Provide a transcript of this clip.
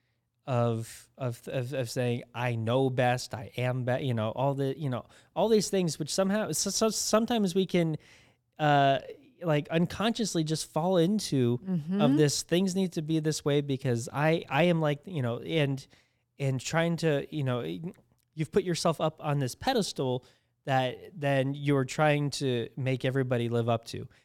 of of, of, of saying I know best, I am best, you know all the you know all these things, which somehow so, so sometimes we can uh, like unconsciously just fall into mm-hmm. of this. Things need to be this way because I I am like you know and. And trying to, you know, you've put yourself up on this pedestal that then you're trying to make everybody live up to.